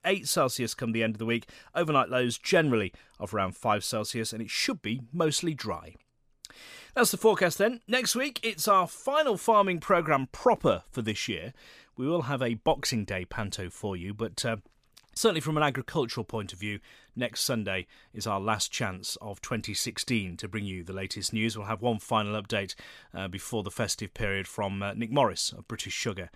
8 celsius come the end of the week overnight lows generally of around 5 celsius and it should be mostly dry that's the forecast then next week it's our final farming program proper for this year we will have a boxing day panto for you but uh, certainly from an agricultural point of view next sunday is our last chance of 2016 to bring you the latest news we'll have one final update uh, before the festive period from uh, nick morris of british sugar